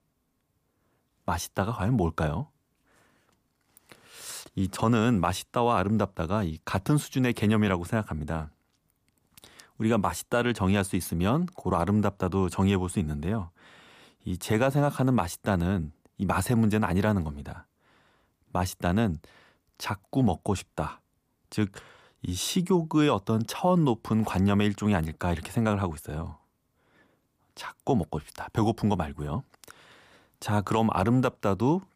맛있다가 과연 뭘까요? 이 저는 맛있다와 아름답다가 이 같은 수준의 개념이라고 생각합니다. 우리가 맛있다를 정의할 수 있으면 고로 아름답다도 정의해 볼수 있는데요. 이 제가 생각하는 맛있다는 이 맛의 문제는 아니라는 겁니다. 맛있다는 자꾸 먹고 싶다. 즉이 식욕의 어떤 차원 높은 관념의 일종이 아닐까 이렇게 생각을 하고 있어요. 자꾸 먹고 싶다. 배고픈 거 말고요. 자, 그럼 아름답다도